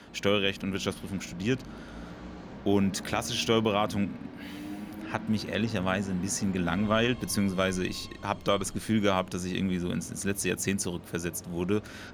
Steuerrecht und Wirtschaftsprüfung studiert. Und klassische Steuerberatung hat mich ehrlicherweise ein bisschen gelangweilt, beziehungsweise ich habe da das Gefühl gehabt, dass ich irgendwie so ins, ins letzte Jahrzehnt zurückversetzt wurde.